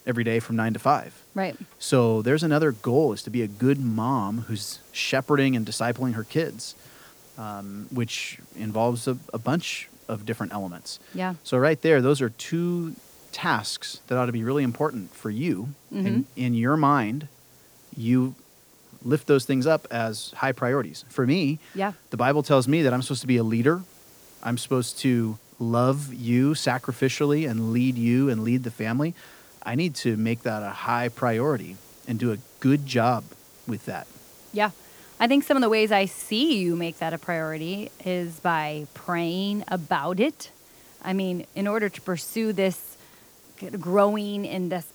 every day from nine to five, right? So there's another goal is to be a good mom who's shepherding and discipling her kids, um, which involves a, a bunch of different elements. Yeah. So right there, those are two tasks that ought to be really important for you mm-hmm. and in your mind. You lift those things up as high priorities. For me, yeah. The Bible tells me that I'm supposed to be a leader. I'm supposed to. Love you sacrificially and lead you and lead the family. I need to make that a high priority and do a good job with that. Yeah. I think some of the ways I see you make that a priority is by praying about it. I mean, in order to pursue this growing and this